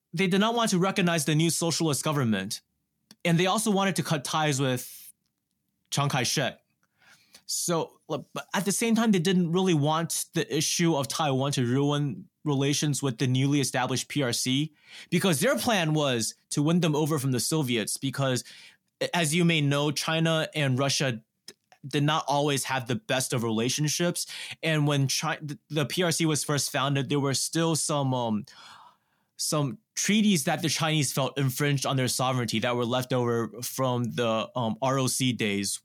they did not want to recognize the new socialist government. And they also wanted to cut ties with Chiang Kai-shek. So but at the same time, they didn't really want the issue of Taiwan to ruin relations with the newly established PRC because their plan was to win them over from the Soviets. Because, as you may know, China and Russia did not always have the best of relationships. And when China, the PRC was first founded, there were still some um, some. Treaties that the Chinese felt infringed on their sovereignty that were left over from the um, ROC days